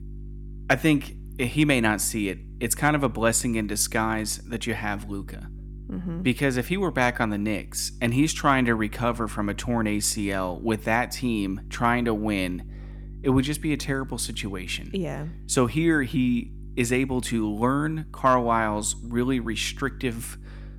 I think he may not see it. It's kind of a blessing in disguise that you have Luca, mm-hmm. because if he were back on the Knicks and he's trying to recover from a torn ACL with that team trying to win. It would just be a terrible situation. Yeah. So here he is able to learn Carlisle's really restrictive